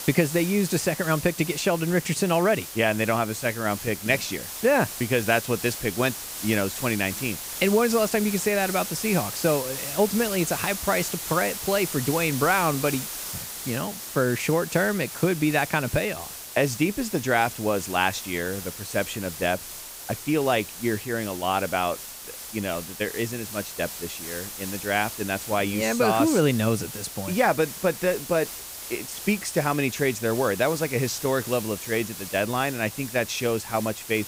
because they used a second round pick to get Sheldon Richardson already. Yeah, and they don't have a second round pick next year. Yeah, because that's what this pick went. You know, it's 2019. And when is the last time you can say that about the Seahawks? So ultimately, it's a high price to play for Dwayne Brown, but he, you know, for short term, it could be that kind of payoff. As deep as the draft was last year, the perception of depth. I feel like you're hearing a lot about, you know, that there isn't as much depth this year in the draft, and that's why you. Yeah, saw but who s- really knows at this point? Yeah, but but the, but it speaks to how many trades there were. That was like a historic level of trades at the deadline, and I think that shows how much